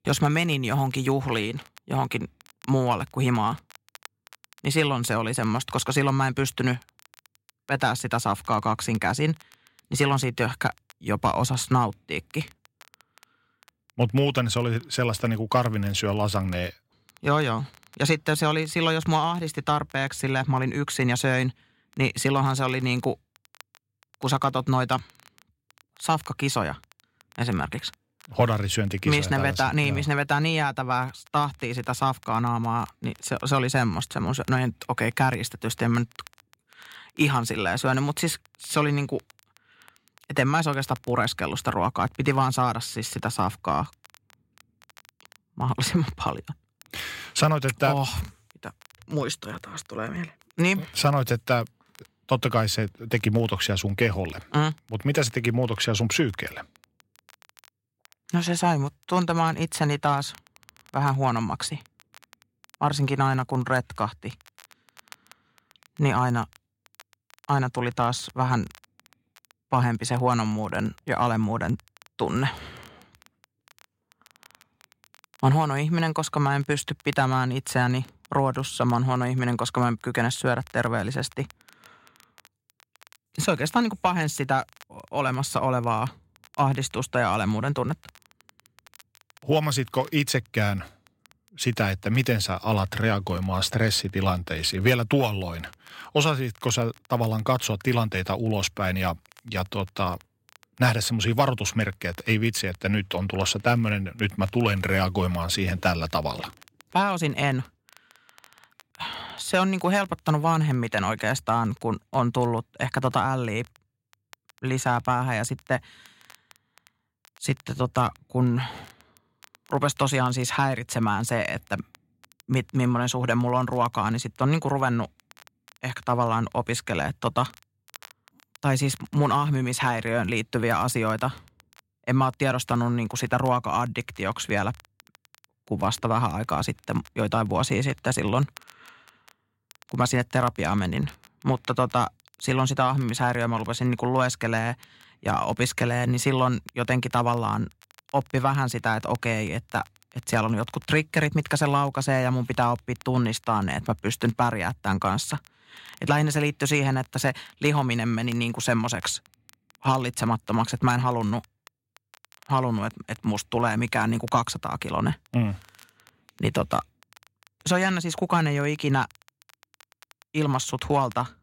jos mä menin johonkin juhliin, johonkin muualle kuin himaa, niin silloin se oli semmoista, koska silloin mä en pystynyt vetää sitä safkaa kaksin käsin, niin silloin siitä ehkä jopa osasi nauttiikin. Mutta muuten se oli sellaista niin karvinen syö lasagnee. Joo, joo. Ja sitten se oli silloin, jos mua ahdisti tarpeeksi silleen, että mä olin yksin ja söin, niin silloinhan se oli niin kuin kun sä katot noita safkakisoja esimerkiksi. hodari mis Niin, missä ne vetää niin jäätävää tahtia sitä safkaa naamaa. Niin se, se oli semmoista. No ei okei, okay, kärjistetysti en mä nyt ihan silleen syönyt, mutta siis se oli niin kuin et en mä oikeastaan pureskellut ruokaa. Et piti vaan saada siis sitä safkaa mahdollisimman paljon. Sanoit, että... Oh, mitä muistoja taas tulee mieleen. Niin? Sanoit, että totta kai se teki muutoksia sun keholle. Mm. Mutta mitä se teki muutoksia sun psyykeelle? No se sai mut tuntemaan itseni taas vähän huonommaksi. Varsinkin aina kun retkahti. Niin aina, aina tuli taas vähän pahempi se huonommuuden ja alemmuuden tunne. Mä oon huono ihminen, koska mä en pysty pitämään itseäni ruodussa. Mä oon huono ihminen, koska mä en kykene syödä terveellisesti. Se oikeastaan niin pahensi sitä olemassa olevaa ahdistusta ja alemmuuden tunnetta. Huomasitko itsekään sitä, että miten sä alat reagoimaan stressitilanteisiin? Vielä tuolloin. Osasitko sä tavallaan katsoa tilanteita ulospäin ja ja tota, nähdä semmoisia varoitusmerkkejä, että ei vitsi, että nyt on tulossa tämmöinen, nyt mä tulen reagoimaan siihen tällä tavalla. Pääosin en. Se on niin helpottanut vanhemmiten oikeastaan, kun on tullut ehkä tota lisää päähän. Ja sitten, sitten tota, kun rupesi tosiaan siis häiritsemään se, että millainen suhde mulla on ruokaa, niin sitten on niinku ruvennut ehkä tavallaan opiskelemaan tota tai siis mun ahmimishäiriöön liittyviä asioita. En mä oo tiedostanut niinku sitä ruoka-addiktioksi vielä kuvasta vähän aikaa sitten, joitain vuosia sitten silloin, kun mä sinne terapiaan menin. Mutta tota, silloin sitä ahmimishäiriöä mä lupesin niinku lueskelee ja opiskelee, niin silloin jotenkin tavallaan oppi vähän sitä, että okei, että, että siellä on jotkut triggerit, mitkä se laukaisee ja mun pitää oppia tunnistaa ne, että mä pystyn pärjää tämän kanssa. Et lähinnä se liittyy siihen, että se lihominen meni niin semmoiseksi hallitsemattomaksi, että mä en halunnut, halunnu et, että musta tulee mikään niinku mm. niin kuin tota, se on jännä siis, kukaan ei ole ikinä ilmassut huolta